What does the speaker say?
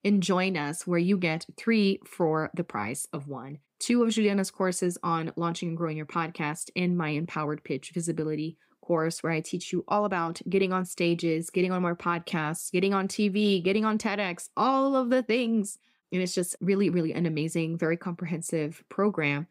and join us where you get three for the price of one. Two of Juliana's courses on launching and growing your podcast and my empowered pitch visibility course where I teach you all about getting on stages, getting on more podcasts, getting on TV, getting on TEDx, all of the things. And it's just really, really an amazing, very comprehensive program